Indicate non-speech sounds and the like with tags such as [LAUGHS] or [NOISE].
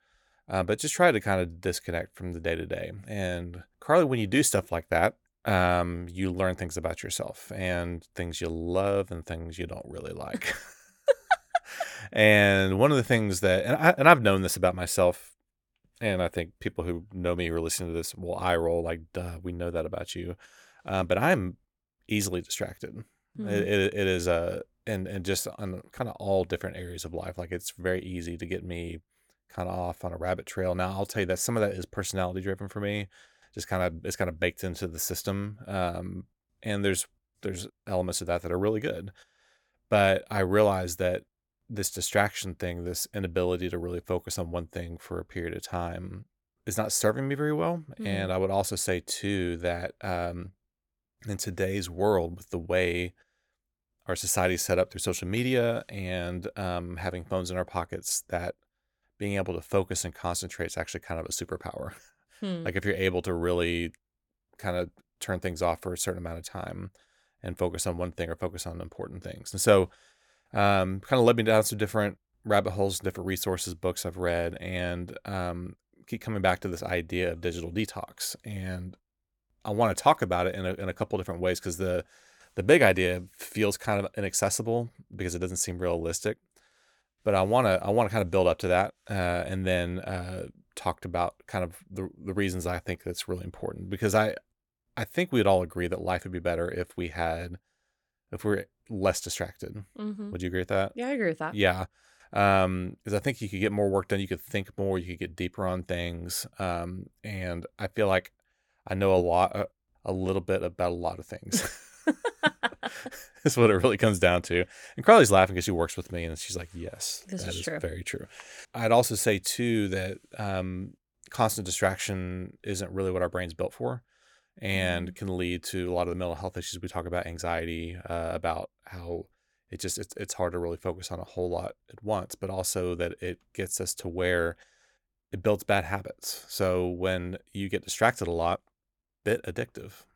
but just try to kind of disconnect from the day to day. And Carly, when you do stuff like that, um, you learn things about yourself and things you love and things you don't really like. [LAUGHS] [LAUGHS] and one of the things that, and, I, and I've known this about myself, and I think people who know me who are listening to this will eye roll like, "Duh, we know that about you." Uh, but I'm easily distracted. Mm-hmm. It, it, it is a and, and just on kind of all different areas of life like it's very easy to get me kind of off on a rabbit trail now i'll tell you that some of that is personality driven for me just kind of it's kind of baked into the system um, and there's there's elements of that that are really good but i realize that this distraction thing this inability to really focus on one thing for a period of time is not serving me very well mm. and i would also say too that um, in today's world with the way our society set up through social media and um, having phones in our pockets. That being able to focus and concentrate is actually kind of a superpower. Hmm. [LAUGHS] like if you're able to really kind of turn things off for a certain amount of time and focus on one thing or focus on important things. And so, um, kind of led me down some different rabbit holes, different resources, books I've read, and um, keep coming back to this idea of digital detox. And I want to talk about it in a, in a couple of different ways because the the big idea feels kind of inaccessible because it doesn't seem realistic but i want to i want to kind of build up to that uh, and then uh talked about kind of the, the reasons i think that's really important because i i think we'd all agree that life would be better if we had if we were less distracted mm-hmm. would you agree with that yeah i agree with that yeah um because i think you could get more work done you could think more you could get deeper on things um, and i feel like i know a lot a little bit about a lot of things [LAUGHS] That's [LAUGHS] [LAUGHS] what it really comes down to. and Carly's laughing because she works with me and she's like, yes, this that's is is very true. I'd also say too that um, constant distraction isn't really what our brain's built for and mm-hmm. can lead to a lot of the mental health issues we talk about anxiety uh, about how it just it's, it's hard to really focus on a whole lot at once, but also that it gets us to where it builds bad habits. So when you get distracted a lot, bit addictive